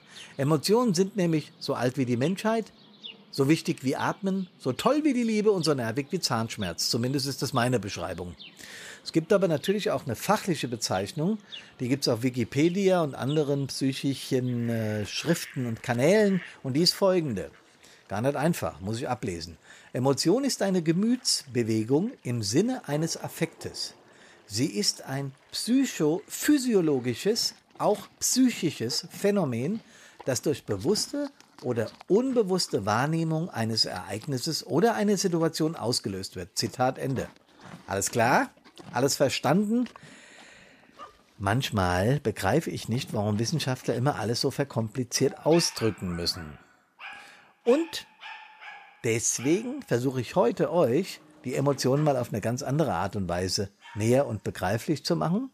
Emotionen sind nämlich so alt wie die Menschheit, so wichtig wie Atmen, so toll wie die Liebe und so nervig wie Zahnschmerz. Zumindest ist das meine Beschreibung. Es gibt aber natürlich auch eine fachliche Bezeichnung, die gibt es auf Wikipedia und anderen psychischen äh, Schriften und Kanälen, und die ist folgende. Gar nicht einfach, muss ich ablesen. Emotion ist eine Gemütsbewegung im Sinne eines Affektes. Sie ist ein psychophysiologisches, auch psychisches Phänomen, das durch bewusste oder unbewusste Wahrnehmung eines Ereignisses oder einer Situation ausgelöst wird. Zitat Ende. Alles klar? Alles verstanden? Manchmal begreife ich nicht, warum Wissenschaftler immer alles so verkompliziert ausdrücken müssen. Und deswegen versuche ich heute euch, die Emotionen mal auf eine ganz andere Art und Weise, näher und begreiflich zu machen.